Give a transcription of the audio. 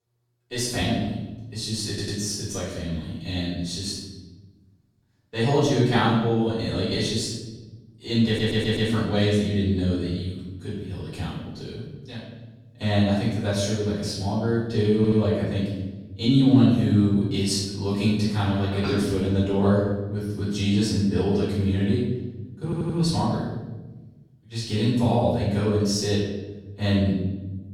it's family. It's just it's it's like family, and it's just. They hold you accountable, and like it's just in different ways that you didn't know that you could be held accountable to. Yeah, and I think that that's true with like a small group too. Like I think anyone who is looking to kind of like get their foot in the door with with Jesus and build a community, go to a small group, just get involved and go and sit, and